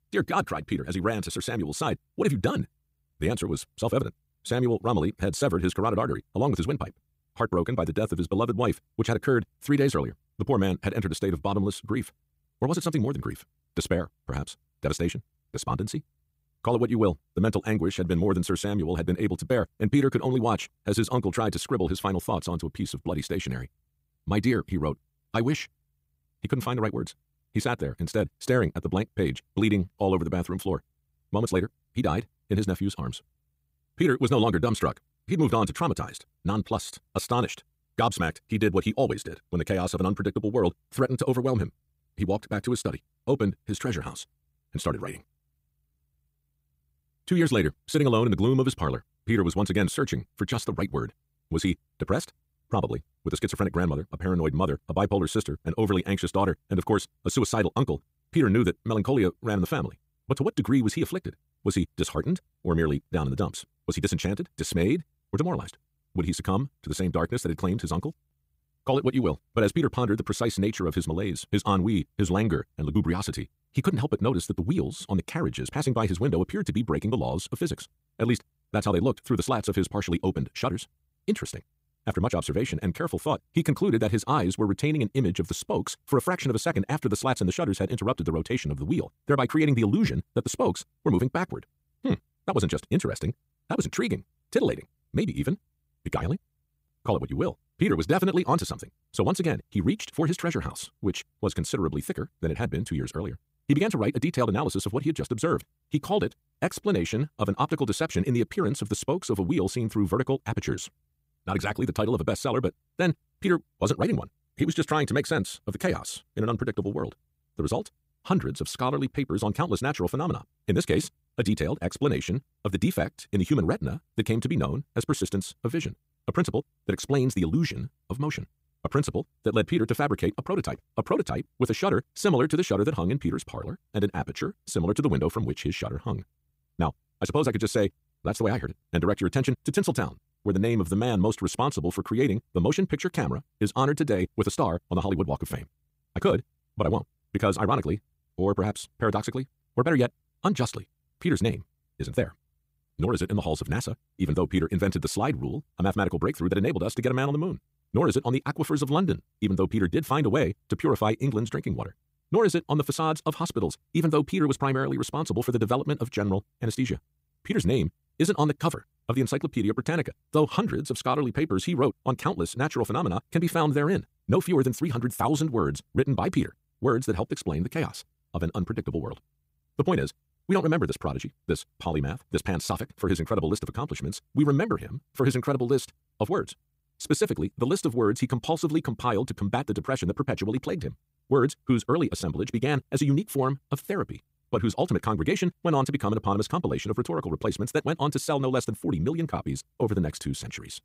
Dear God, cried Peter as he ran to Sir Samuel's side, what have you done? The answer was self evident. Samuel Romilly had severed his carotid artery. Along with his windpipe. Heartbroken by the death of his beloved wife, which had occurred three days earlier, the poor man had entered a state of bottomless grief. Or was it something more than grief? Despair, perhaps? Devastation? Despondency? Call it what you will, the mental anguish had been more than Sir Samuel had been able to bear, and Peter could only watch. As his uncle tried to scribble his final thoughts onto a piece of bloody stationery. My dear, he wrote, I wish. He couldn't find the right words. He sat there instead, staring at the blank page, bleeding all over the bathroom floor. Moments later, he died in his nephew's arms. Peter was no longer dumbstruck. He'd moved on to traumatized, nonplussed, astonished. Gobsmacked, he did what he always did when the chaos of an unpredictable world threatened to overwhelm him. He walked back to his study, opened his treasure house, and started writing. Two years later, sitting alone in the gloom of his parlor, Peter was once again searching for just the right word. Was he depressed? Probably. With a schizophrenic grandmother, a paranoid mother, a bipolar sister, an overly anxious daughter, and, of course, a suicidal uncle, Peter knew that melancholia ran in the family. But to what degree was he afflicted? Was he disheartened, or merely down in the dumps? Was he disenchanted, dismayed, or demoralized? Would he succumb to the same darkness that had claimed his uncle? Call it what you will. But as Peter pondered the precise nature of his malaise, his ennui, his languor and lugubriosity, he couldn't help but notice that the wheels on the carriages passing by his window appeared to be breaking the laws of physics. At least, that's how they looked through the slats of his partially opened shutters. Interesting. After much observation and careful thought, he concluded that his eyes were retaining an image of the spokes. For a fraction of a second after the slats in the shutters had interrupted the rotation of the wheel, thereby creating the illusion that the spokes were moving backward. Hmm, that wasn't just interesting. That was intriguing, titillating, maybe even beguiling. Call it what you will, Peter was definitely onto something. So once again, he reached for his treasure house, which was considerably thicker. Than it had been two years earlier. He began to write a detailed analysis of what he had just observed. He called it Explanation of an Optical Deception in the Appearance of the Spokes of a Wheel Seen Through Vertical Apertures. Not exactly the title of a bestseller, but then Peter wasn't writing one. He was just trying to make sense of the chaos in an unpredictable world. The result? Hundreds of scholarly papers on countless natural phenomena. In this case, a detailed explanation of the defect in the human retina that came to be known as persistence of vision, a principle that explains the illusion of motion, a principle that led Peter to fabricate a prototype, a prototype with a shutter similar to the shutter that hung in Peter's parlor and an aperture. Similar to the window from which his shutter hung. Now, I suppose I could just say, that's the way I heard it, and direct your attention to Tinseltown, where the name of the man most responsible for creating the motion picture camera is honored today with a star on the Hollywood Walk of Fame. I could, but I won't, because ironically, or perhaps paradoxically, or better yet, unjustly, Peter's name. Isn't there. Nor is it in the halls of NASA, even though Peter invented the slide rule, a mathematical breakthrough that enabled us to get a man on the moon. Nor is it on the aquifers of London, even though Peter did find a way to purify England's drinking water. Nor is it on the facades of hospitals, even though Peter was primarily responsible for the development of general anesthesia. Peter's name isn't on the cover. Of the Encyclopaedia Britannica, though hundreds of scholarly papers he wrote on countless natural phenomena can be found therein. No fewer than 300,000 words written by Peter, words that helped explain the chaos of an unpredictable world. The point is, we don't remember this prodigy, this polymath, this pan Sophic for his incredible list of accomplishments. We remember him for his incredible list. Of words. Specifically, the list of words he compulsively compiled to combat the depression that perpetually plagued him. Words whose early assemblage began as a unique form of therapy, but whose ultimate congregation went on to become an eponymous compilation of rhetorical replacements that went on to sell no less than 40 million copies over the next two centuries.